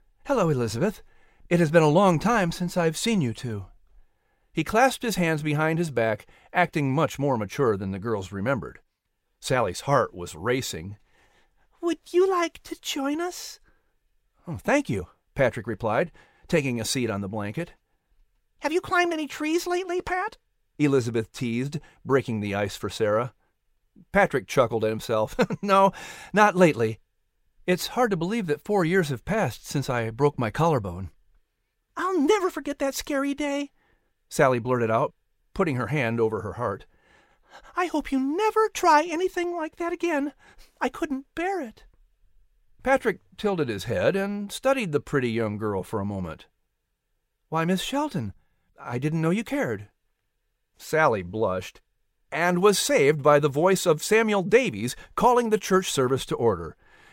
Hello, Elizabeth. It has been a long time since I've seen you two. He clasped his hands behind his back, acting much more mature than the girls remembered. Sally's heart was racing. Would you like to join us? Oh, thank you, Patrick replied, taking a seat on the blanket. Have you climbed any trees lately, Pat? Elizabeth teased, breaking the ice for Sarah. Patrick chuckled at himself. no, not lately it's hard to believe that four years have passed since i broke my collarbone i'll never forget that scary day sally blurted out putting her hand over her heart i hope you never try anything like that again i couldn't bear it patrick tilted his head and studied the pretty young girl for a moment why miss shelton i didn't know you cared sally blushed and was saved by the voice of samuel davies calling the church service to order